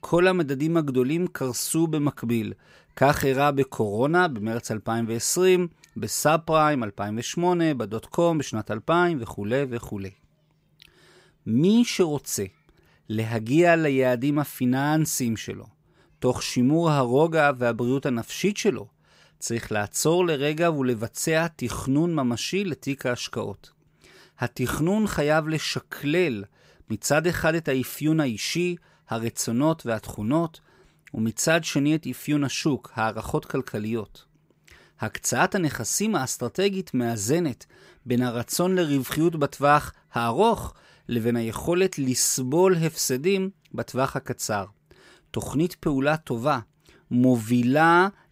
כל המדדים הגדולים קרסו במקביל. כך אירע בקורונה במרץ 2020, בסאב פריים 2008, בדוט קום בשנת 2000 וכולי וכולי. מי שרוצה להגיע ליעדים הפיננסיים שלו, תוך שימור הרוגע והבריאות הנפשית שלו, צריך לעצור לרגע ולבצע תכנון ממשי לתיק ההשקעות. התכנון חייב לשקלל מצד אחד את האפיון האישי, הרצונות והתכונות, ומצד שני את אפיון השוק, הערכות כלכליות. הקצאת הנכסים האסטרטגית מאזנת בין הרצון לרווחיות בטווח הארוך לבין היכולת לסבול הפסדים בטווח הקצר. תוכנית פעולה טובה מובילה